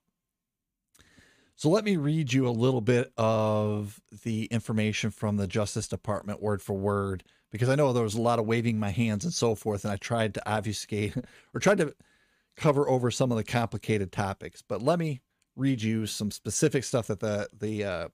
So let me read you a little bit of the information from the justice department word for word, because I know there was a lot of waving my hands and so forth. And I tried to obfuscate or tried to cover over some of the complicated topics, but let me read you some specific stuff that the, the